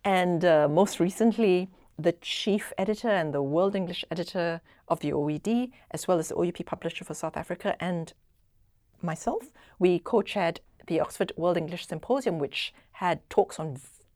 And uh, most recently, the chief editor and the world English editor of the OED, as well as the OUP publisher for South Africa and myself, we co-chaired the Oxford World English Symposium, which had talks on v-